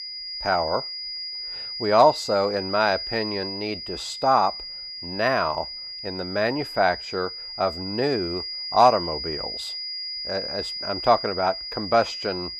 power. We also, in my opinion, need to stop now in the manufacture of new automobiles. As I'm talking about combustion